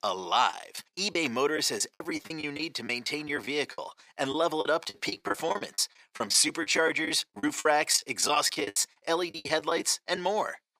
alive. eBay Motors has everything you need to maintain your vehicle and level it up to peak performance from superchargers, roof racks, exhaust kits, LED headlights, and more.